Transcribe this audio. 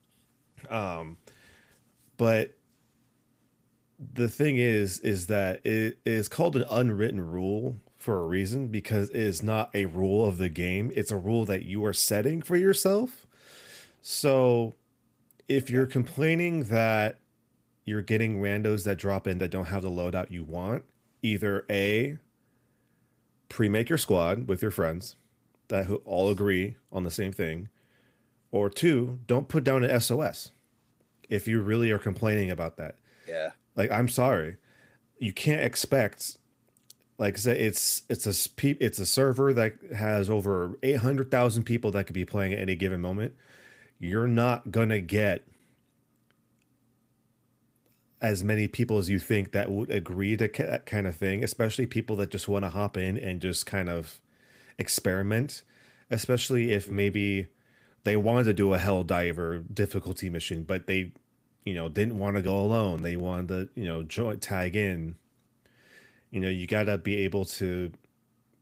um but the thing is is that it, it is called an unwritten rule for a reason because it's not a rule of the game it's a rule that you are setting for yourself so if you're complaining that you're getting randos that drop in that don't have the loadout you want, either a pre-make your squad with your friends that who all agree on the same thing, or two, don't put down an SOS if you really are complaining about that. Yeah, like I'm sorry, you can't expect like say it's it's a it's a server that has over eight hundred thousand people that could be playing at any given moment. You're not gonna get as many people as you think that would agree to c- that kind of thing, especially people that just want to hop in and just kind of experiment. Especially if maybe they wanted to do a hell diver difficulty mission, but they, you know, didn't want to go alone. They wanted to, you know, join tag in. You know, you gotta be able to